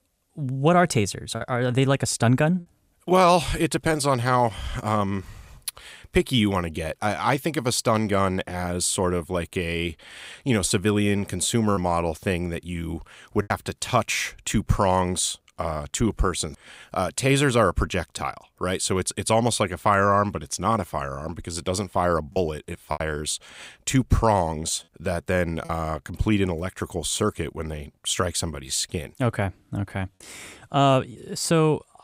What are tasers? Are, are they like a stun gun? Well, it depends on how um, picky you want to get. I, I think of a stun gun as sort of like a, you know, civilian consumer model thing that you would have to touch two prongs. Uh, to a person, uh, tasers are a projectile, right? So it's it's almost like a firearm, but it's not a firearm because it doesn't fire a bullet. It fires two prongs that then uh, complete an electrical circuit when they strike somebody's skin. Okay, okay. Uh, so